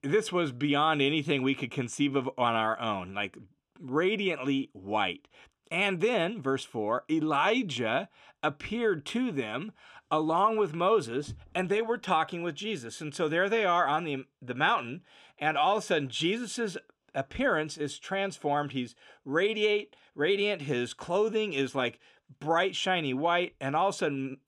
it, this was beyond anything we could conceive of on our own, like radiantly white. And then verse 4, Elijah appeared to them along with Moses and they were talking with Jesus. And so there they are on the, the mountain and all of a sudden Jesus's appearance is transformed. He's radiate radiant. His clothing is like bright shiny white and all of a sudden